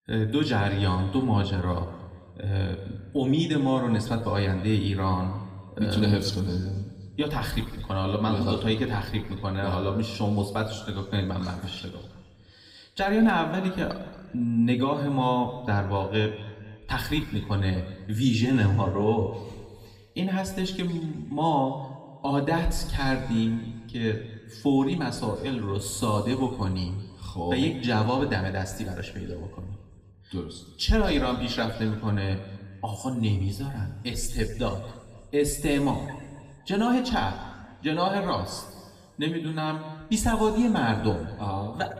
دو جریان دو ماجرا امید ما رو نسبت به آینده ایران میتونه حفظ کنه یا تخریب میکنه حالا من مستخدم. اون دو تایی که تخریب میکنه با. حالا میشه شما مثبتش نگاه کنید من منفیش نگاه بکنم جریان اولی که نگاه ما در واقع تخریب میکنه ویژن ما رو این هستش که ما عادت کردیم که فوری مسائل رو ساده بکنیم خوب. و یک جواب دم دستی براش پیدا بکنیم درست. چرا ایران پیشرفت نمیکنه آقا نمیذارن استبداد استعمار جناه چپ جناه راست نمیدونم بیسوادی مردم آه. و